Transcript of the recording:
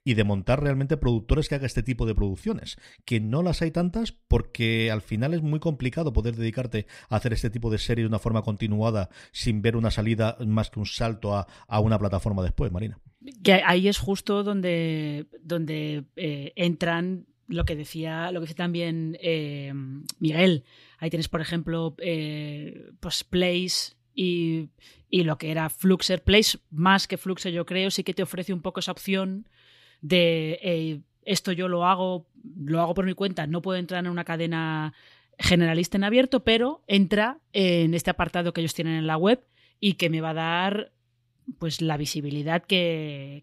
y de montar realmente productores que haga este tipo de producciones, que no las hay tantas porque al final es muy complicado poder dedicarte a hacer este tipo de series de una forma continuada sin ver una salida más que un salto a, a una plataforma después Marina que ahí es justo donde donde eh, entran lo que decía lo que decía también eh, Miguel ahí tienes por ejemplo eh, pues, Place y, y lo que era Fluxer Place más que fluxer yo creo sí que te ofrece un poco esa opción de eh, esto yo lo hago lo hago por mi cuenta no puedo entrar en una cadena generalista en abierto, pero entra en este apartado que ellos tienen en la web y que me va a dar pues la visibilidad que,